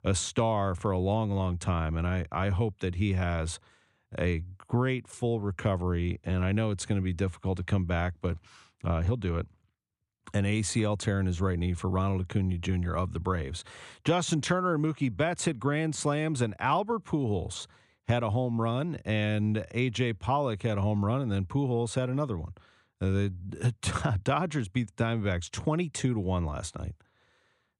a star for a long, long time. And I, I hope that he has a great full recovery. And I know it's going to be difficult to come back, but uh, he'll do it. And ACL tear in his right knee for Ronald Acuna Jr. of the Braves. Justin Turner and Mookie Betts hit grand slams. And Albert Pujols had a home run. And A.J. Pollock had a home run. And then Pujols had another one. Uh, the uh, Dodgers beat the Diamondbacks 22 to 1 last night.